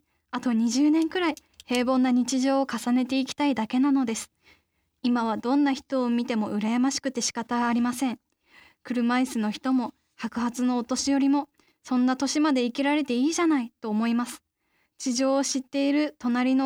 あと20年くらい平凡な日常を重ねていきたいだけなのです今はどんな人を見ても羨ましくて仕方ありません車椅子の人も白髪のお年寄りもそんな年まで生きられていいじゃないと思います事情を知っている隣の